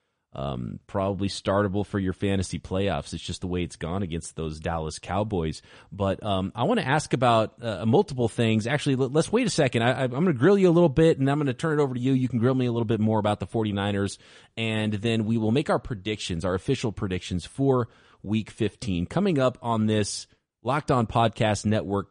Um, probably startable for your fantasy playoffs. It's just the way it's gone against those Dallas Cowboys. But um, I want to ask about uh, multiple things. Actually, let's wait a second. I, I'm going to grill you a little bit, and then I'm going to turn it over to you. You can grill me a little bit more about the 49ers, and then we will make our predictions, our official predictions for Week 15, coming up on this Locked On Podcast Network